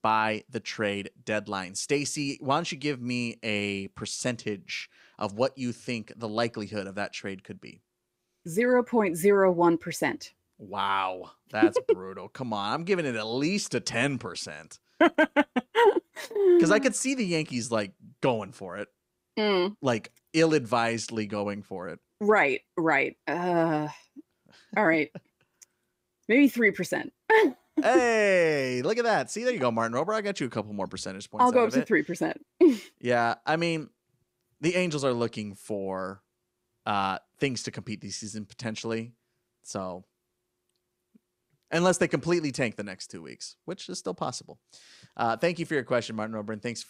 by the trade deadline stacy why don't you give me a percentage of what you think the likelihood of that trade could be 0.01% wow that's brutal come on i'm giving it at least a 10% because i could see the yankees like going for it mm. like ill-advisedly going for it right right uh, all right maybe three percent hey look at that see there you go martin rober i got you a couple more percentage points i'll out go up of to three percent yeah i mean the angels are looking for uh things to compete this season potentially so Unless they completely tank the next two weeks, which is still possible. Uh, thank you for your question, Martin Ober. thanks